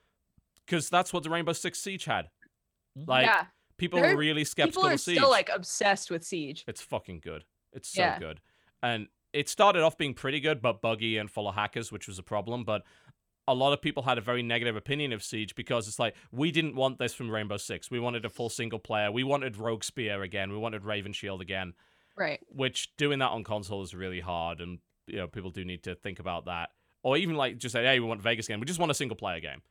that's what the Rainbow Six Siege had. Like, yeah. people there, are really skeptical are of Siege. People are still, like, obsessed with Siege. It's fucking good. It's so yeah. good. And it started off being pretty good, but buggy and full of hackers, which was a problem. But a lot of people had a very negative opinion of Siege because it's like, we didn't want this from Rainbow Six. We wanted a full single player. We wanted Rogue Spear again. We wanted Raven Shield again. Right. Which, doing that on console is really hard, and, you know, people do need to think about that. Or even, like, just say, hey, we want Vegas again. We just want a single player game.